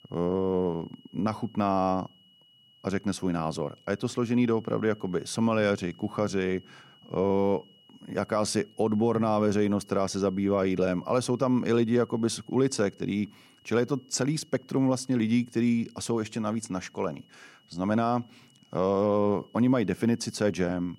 Uh, nachutná a řekne svůj názor. A je to složený do opravdu jakoby somaliaři, kuchaři, uh, jakási odborná veřejnost, která se zabývá jídlem, ale jsou tam i lidi jakoby z ulice, který... Čili je to celý spektrum vlastně lidí, kteří jsou ještě navíc naškolení. Znamená, uh, oni mají definici, co je džem,